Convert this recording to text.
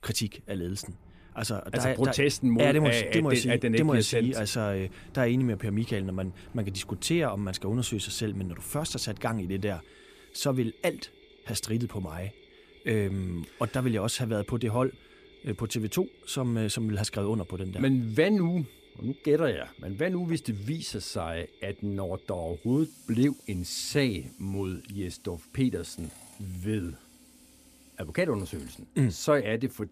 kritik af ledelsen. Altså, der altså er, protesten mod, at ja, den ikke bliver sendt. Der er enig med Per Michael, når man, man kan diskutere, om man skal undersøge sig selv, men når du først har sat gang i det der så vil alt have stridet på mig. Øhm, og der vil jeg også have været på det hold øh, på TV2, som, øh, som vil have skrevet under på den der. Men hvad nu, og nu gætter jeg, men hvad nu, hvis det viser sig, at når der overhovedet blev en sag mod Jesdorf Petersen ved advokatundersøgelsen, så er det